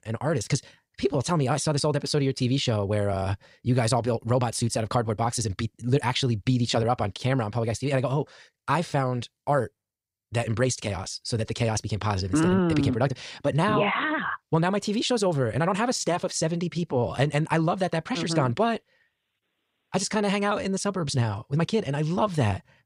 an artist because people will tell me oh, I saw this old episode of your TV show where uh, you guys all built robot suits out of cardboard boxes and beat, actually beat each other up on camera on Public X TV. And I go, oh, I found art that embraced chaos so that the chaos became positive instead. Mm. And it became productive. But now. Yeah well now my tv show's over and i don't have a staff of 70 people and, and i love that that pressure's mm-hmm. gone but i just kind of hang out in the suburbs now with my kid and i love that